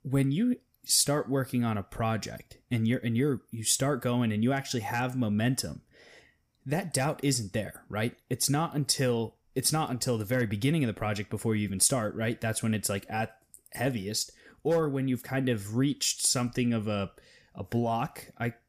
when you start working on a project and you're and you're you start going and you actually have momentum that doubt isn't there right it's not until it's not until the very beginning of the project before you even start right that's when it's like at heaviest or when you've kind of reached something of a, a block i